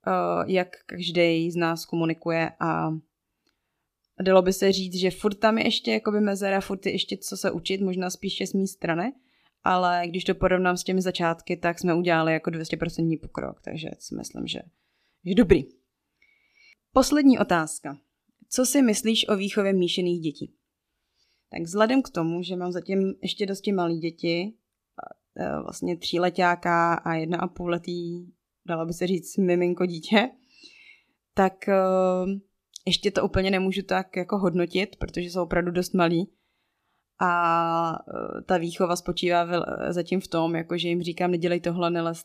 jak každý z nás komunikuje a dalo by se říct, že furt tam je ještě mezera, furt je ještě co se učit, možná spíše z mý strany, ale když to porovnám s těmi začátky, tak jsme udělali jako 200% pokrok, takže si myslím, že je dobrý. Poslední otázka. Co si myslíš o výchově míšených dětí? Tak vzhledem k tomu, že mám zatím ještě dosti malý děti, vlastně tříletáka a jedna a půl letý dala by se říct, miminko dítě, tak ještě to úplně nemůžu tak jako hodnotit, protože jsou opravdu dost malí. A ta výchova spočívá zatím v tom, jako že jim říkám, nedělej tohle,